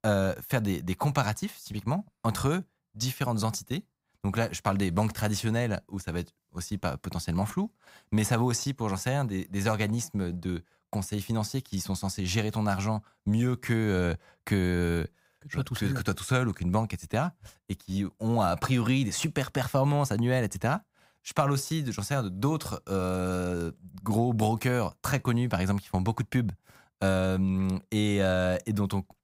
euh, faire des, des comparatifs typiquement entre eux, différentes entités Donc là, je parle des banques traditionnelles où ça va être aussi pas, potentiellement flou, mais ça vaut aussi pour, j'en sais rien, des, des organismes de conseil financier qui sont censés gérer ton argent mieux que... Euh, que que toi, que, tout que, que toi tout seul ou qu'une banque etc et qui ont a priori des super performances annuelles etc, je parle aussi de, j'en sais rien de d'autres euh, gros brokers très connus par exemple qui font beaucoup de pubs euh, et, euh, et dont on,